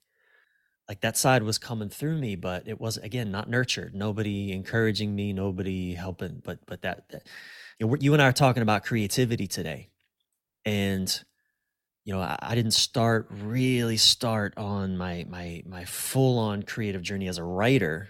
like that side was coming through me but it was again not nurtured nobody encouraging me nobody helping but but that, that you know we're, you and i are talking about creativity today and you know, I, I didn't start really start on my my my full-on creative journey as a writer